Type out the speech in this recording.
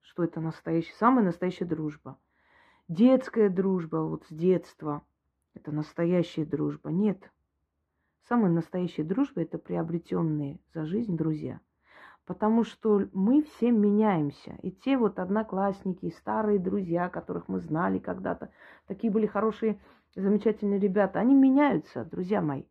что это настоящая, самая настоящая дружба. Детская дружба, вот с детства, это настоящая дружба. Нет, самая настоящая дружба – это приобретенные за жизнь друзья. Потому что мы все меняемся. И те вот одноклассники, и старые друзья, которых мы знали когда-то, такие были хорошие, замечательные ребята, они меняются, друзья мои.